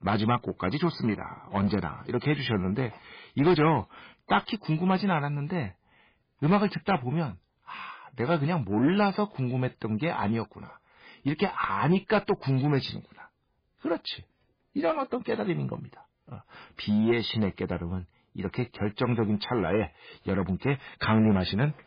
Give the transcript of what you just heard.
마지막 곡까지 좋습니다 언제나 이렇게 해 주셨는데 이거죠 딱히 궁금하진 않았는데 음악을 듣다 보면 아 내가 그냥 몰라서 궁금했던 게 아니었구나 이렇게 아니까 또 궁금해지는구나 그렇지 이런 어떤 깨달음인 겁니다 비의 신의 깨달음은 이렇게 결정적인 찰나에 여러분께 강림하시는